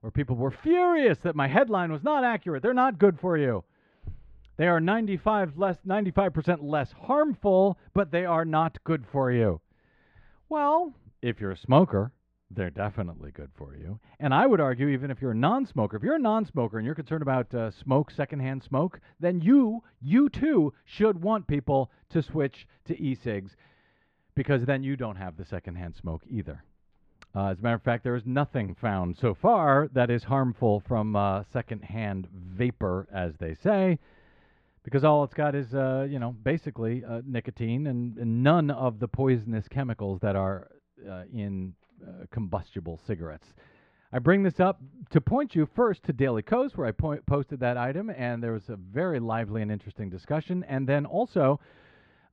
Or people were furious that my headline was not accurate. They're not good for you. They are 95 less, 95% less harmful, but they are not good for you. Well, if you're a smoker, they're definitely good for you. And I would argue even if you're a non-smoker, if you're a non-smoker and you're concerned about uh, smoke, secondhand smoke, then you, you too, should want people to switch to e-cigs because then you don't have the secondhand smoke either. Uh, as a matter of fact, there is nothing found so far that is harmful from uh, secondhand vapor, as they say, because all it's got is uh, you know basically uh, nicotine and, and none of the poisonous chemicals that are uh, in uh, combustible cigarettes. I bring this up to point you first to Daily Coast, where I po- posted that item, and there was a very lively and interesting discussion, and then also.